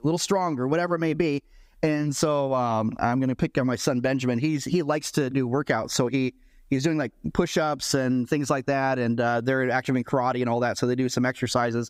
a little stronger, whatever it may be. And so um I'm gonna pick up my son Benjamin. He's he likes to do workouts, so he He's doing, like, push-ups and things like that, and uh, they're actually doing karate and all that, so they do some exercises.